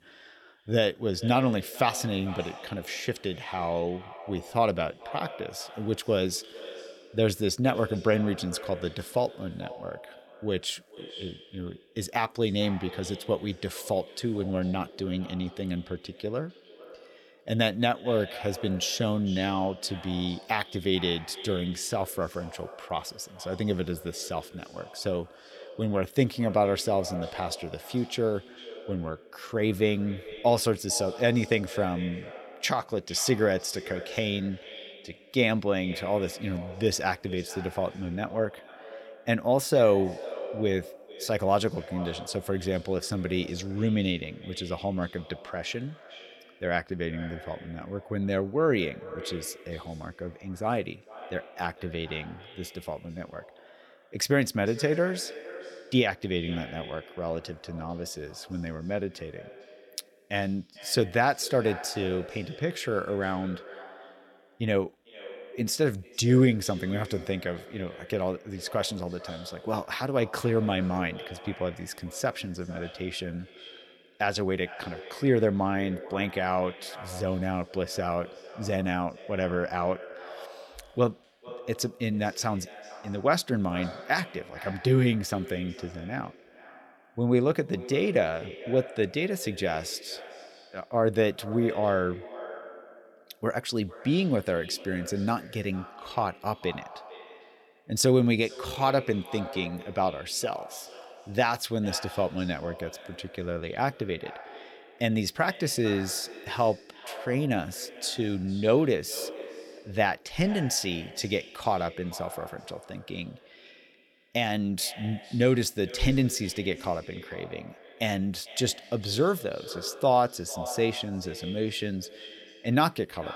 That was not only fascinating, but it kind of shifted how we thought about practice, which was there's this network of brain regions called the default mode network, which is aptly named because it's what we default to when we're not doing anything in particular. And that network has been shown now to be activated during self referential processing. So I think of it as the self network. So when we're thinking about ourselves in the past or the future, when we're craving all sorts of stuff, anything from chocolate to cigarettes to cocaine to gambling to all this, you know, this activates the default moon network. And also with psychological conditions. So for example, if somebody is ruminating, which is a hallmark of depression, they're activating the default moon network. When they're worrying, which is a hallmark of anxiety, they're activating this default moon network. Experienced meditators deactivating that network relative to novices when they were meditating. And so that started to paint a picture around you know instead of doing something we have to think of, you know, I get all these questions all the time. It's like, well, how do I clear my mind because people have these conceptions of meditation as a way to kind of clear their mind, blank out, zone out, bliss out, zen out, whatever out. Well, it's in that sounds in the Western mind, active like I'm doing something to zen out. When we look at the data, what the data suggests are that we are we're actually being with our experience and not getting caught up in it. And so, when we get caught up in thinking about ourselves, that's when this default mind network gets particularly activated. And these practices help train us to notice. That tendency to get caught up in self-referential thinking, and notice the tendencies to get caught up in craving, and just observe those as thoughts, as sensations, as emotions, and not get caught